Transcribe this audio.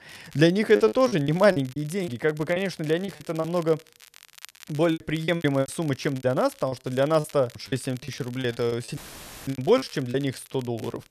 Для них это тоже не маленькие деньги, как бы, конечно, для них это намного более приемлемая сумма, чем для нас, потому что для нас-то 6-7 тысяч рублей это сильно больше, чем для них 100 долларов.